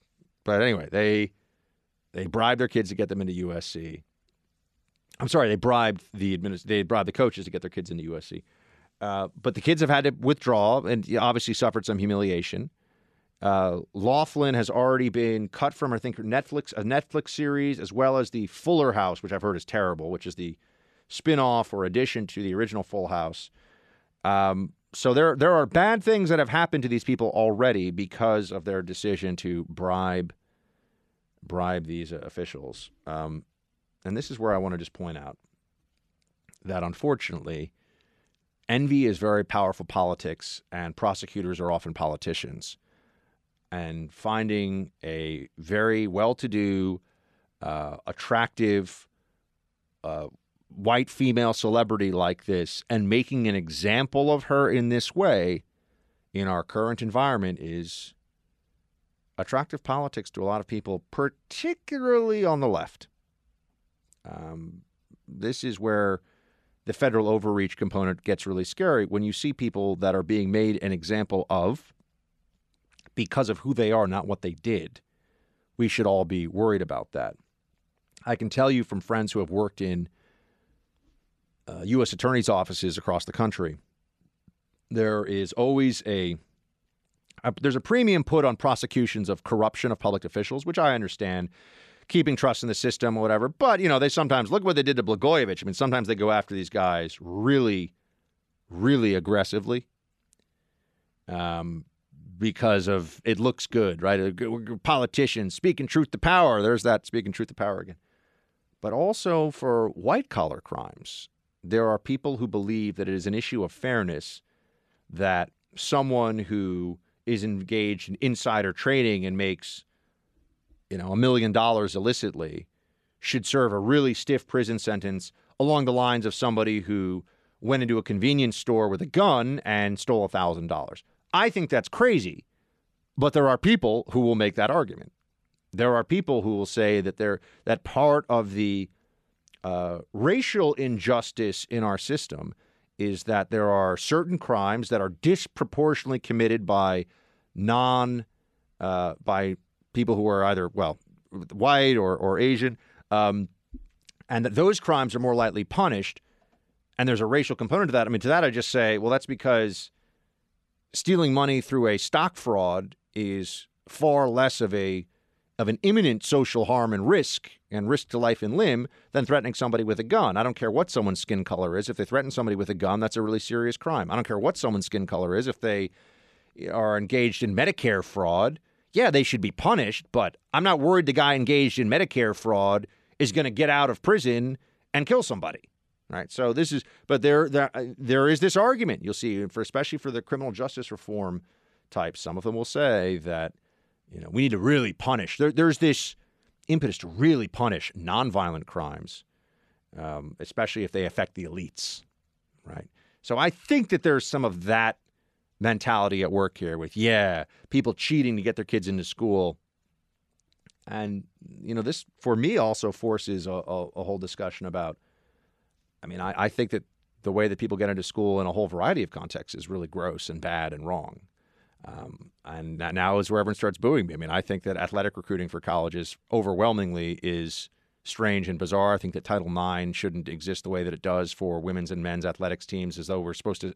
but anyway, they they bribed their kids to get them into USC. I'm sorry, they bribed the administ- they bribed the coaches to get their kids into USC. Uh, but the kids have had to withdraw and obviously suffered some humiliation. Uh, Laughlin has already been cut from, I think, Netflix a Netflix series, as well as the Fuller House, which I've heard is terrible, which is the spin-off or addition to the original Full House. Um, so there, there are bad things that have happened to these people already because of their decision to bribe, bribe these uh, officials. Um, and this is where I want to just point out that, unfortunately, envy is very powerful politics, and prosecutors are often politicians. And finding a very well to do, uh, attractive uh, white female celebrity like this and making an example of her in this way in our current environment is attractive politics to a lot of people, particularly on the left. Um, this is where the federal overreach component gets really scary when you see people that are being made an example of because of who they are not what they did we should all be worried about that i can tell you from friends who have worked in uh, u.s attorney's offices across the country there is always a, a there's a premium put on prosecutions of corruption of public officials which i understand keeping trust in the system or whatever but you know they sometimes look what they did to blagojevich i mean sometimes they go after these guys really really aggressively um because of it looks good right politicians speaking truth to power there's that speaking truth to power again but also for white collar crimes there are people who believe that it is an issue of fairness that someone who is engaged in insider trading and makes you know a million dollars illicitly should serve a really stiff prison sentence along the lines of somebody who went into a convenience store with a gun and stole a thousand dollars I think that's crazy, but there are people who will make that argument. There are people who will say that there that part of the uh, racial injustice in our system is that there are certain crimes that are disproportionately committed by non uh, by people who are either well white or or Asian, um, and that those crimes are more lightly punished. And there's a racial component to that. I mean, to that I just say, well, that's because. Stealing money through a stock fraud is far less of a of an imminent social harm and risk and risk to life and limb than threatening somebody with a gun. I don't care what someone's skin color is if they threaten somebody with a gun, that's a really serious crime. I don't care what someone's skin color is if they are engaged in Medicare fraud. Yeah, they should be punished, but I'm not worried the guy engaged in Medicare fraud is going to get out of prison and kill somebody. Right. So this is but there there, uh, there is this argument you'll see, for especially for the criminal justice reform type. Some of them will say that, you know, we need to really punish. There, there's this impetus to really punish nonviolent crimes, um, especially if they affect the elites. Right. So I think that there's some of that mentality at work here with, yeah, people cheating to get their kids into school. And, you know, this for me also forces a, a, a whole discussion about. I mean, I, I think that the way that people get into school in a whole variety of contexts is really gross and bad and wrong. Um, and that now is where everyone starts booing me. I mean, I think that athletic recruiting for colleges overwhelmingly is strange and bizarre. I think that Title IX shouldn't exist the way that it does for women's and men's athletics teams, as though we're supposed to